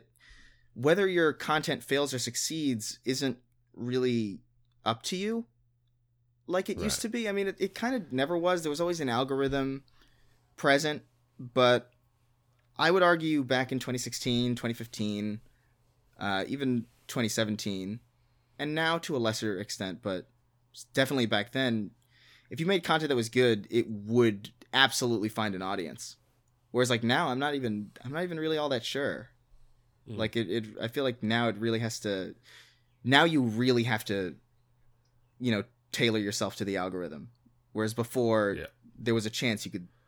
whether your content fails or succeeds isn't really up to you like it right. used to be i mean it, it kind of never was there was always an algorithm present but i would argue back in 2016 2015 uh, even 2017 and now to a lesser extent but definitely back then if you made content that was good, it would absolutely find an audience. Whereas, like now, I'm not even I'm not even really all that sure. Mm. Like it, it. I feel like now it really has to. Now you really have to, you know, tailor yourself to the algorithm. Whereas before, yeah. there was a chance you could